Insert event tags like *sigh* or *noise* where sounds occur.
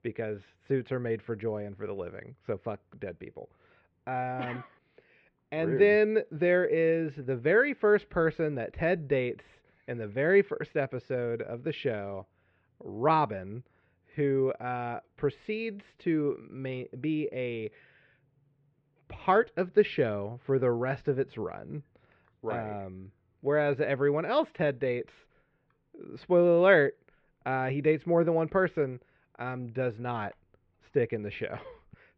because suits are made for joy and for the living. So fuck dead people. Um, *laughs* and really? then there is the very first person that Ted dates in the very first episode of the show, Robin, who uh, proceeds to ma- be a part of the show for the rest of its run. Right. Um, whereas everyone else Ted dates, spoiler alert. Uh, he dates more than one person. Um, does not stick in the show.